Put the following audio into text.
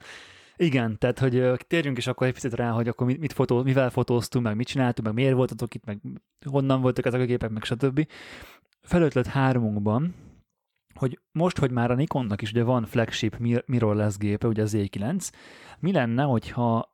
Igen, tehát hogy térjünk is akkor egy picit rá, hogy akkor mit fotó, mivel fotóztunk, meg mit csináltunk, meg miért voltatok itt, meg honnan voltak ezek a gépek, meg stb. lett háromunkban, hogy Most, hogy már a Nikonnak is ugye van flagship, miről lesz ugye a Z9, mi lenne, hogyha